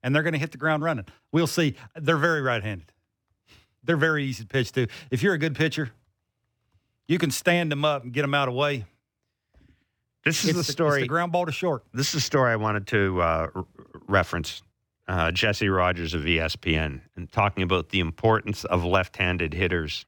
and they're going to hit the ground running. We'll see. They're very right-handed. They're very easy to pitch to. If you're a good pitcher, you can stand them up and get them out of way. This is it's the story. The, it's the ground ball to short. This is the story I wanted to uh, reference. Uh, Jesse Rogers of ESPN and talking about the importance of left-handed hitters